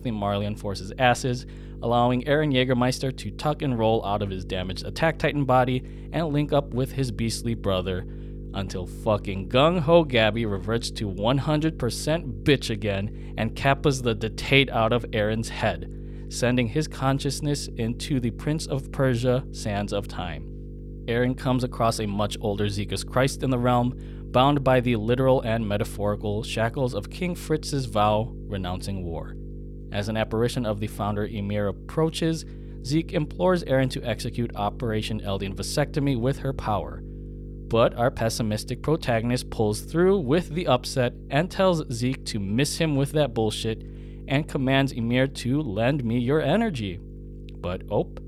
the marlian forces asses allowing aaron Jägermeister to tuck and roll out of his damaged attack titan body and link up with his beastly brother until fucking gung ho gabby reverts to 100% bitch again and kappas the detate out of aaron's head sending his consciousness into the prince of persia sands of time Eren comes across a much older Zeke's Christ in the realm, bound by the literal and metaphorical shackles of King Fritz's vow, renouncing war. As an apparition of the founder Emir approaches, Zeke implores Eren to execute Operation Eldian Vasectomy with her power. But our pessimistic protagonist pulls through with the upset and tells Zeke to miss him with that bullshit and commands Emir to lend me your energy. But, op.